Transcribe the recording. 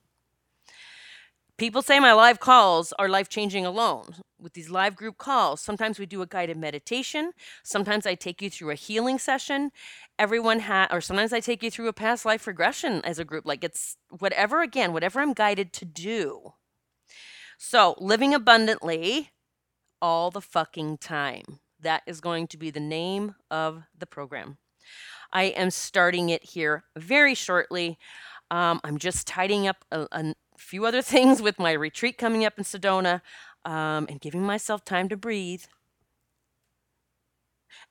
People say my live calls are life changing alone. With these live group calls, sometimes we do a guided meditation. Sometimes I take you through a healing session. Everyone has, or sometimes I take you through a past life regression as a group. Like it's whatever, again, whatever I'm guided to do. So, living abundantly all the fucking time. That is going to be the name of the program. I am starting it here very shortly. Um, I'm just tidying up a, a few other things with my retreat coming up in Sedona. Um, and giving myself time to breathe.